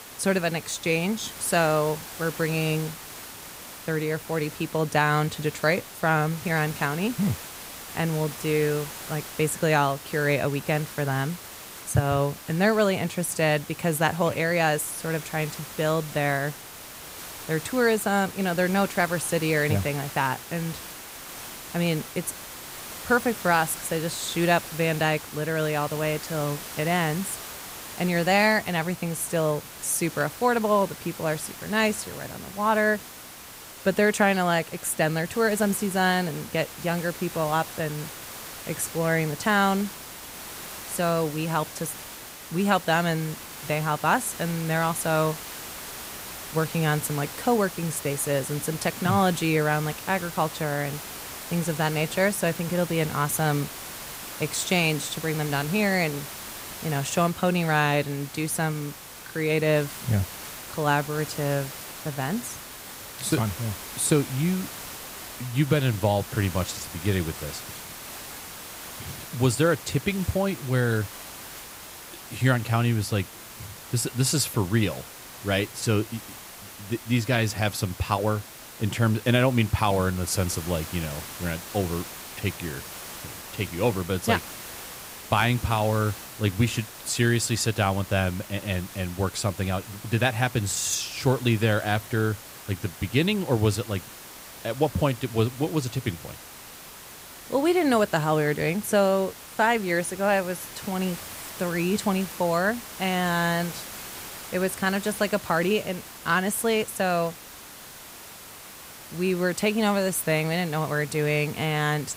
sort of an exchange. So we're bringing 30 or 40 people down to Detroit from Huron County. and we'll do like basically, I'll curate a weekend for them. So, and they're really interested because that whole area is sort of trying to build their their tourism you know they're no traverse city or anything yeah. like that and i mean it's perfect for us because I just shoot up van dyke literally all the way until it ends and you're there and everything's still super affordable the people are super nice you're right on the water but they're trying to like extend their tourism season and get younger people up and exploring the town so we help to we help them and they help us and they're also working on some like co-working spaces and some technology yeah. around like agriculture and things of that nature. So I think it'll be an awesome exchange to bring them down here and, you know, show them pony ride and do some creative yeah. collaborative events. So, Fun. Yeah. so you, you've been involved pretty much since the beginning with this. Was there a tipping point where here County was like, this, this is for real, right? So these guys have some power in terms and I don't mean power in the sense of like you know we're going to overtake your you know take you over but it's yeah. like buying power like we should seriously sit down with them and, and and work something out did that happen shortly thereafter like the beginning or was it like at what point it was what was the tipping point well we didn't know what the hell we were doing so 5 years ago i was 23 24 and it was kind of just like a party. And honestly, so we were taking over this thing. We didn't know what we were doing. And